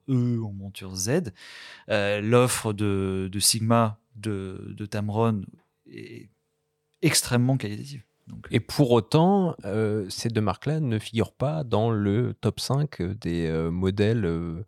E ou en monture Z, euh, l'offre de, de Sigma, de, de Tamron est extrêmement qualitative. Donc... Et pour autant, euh, ces deux marques-là ne figurent pas dans le top 5 des modèles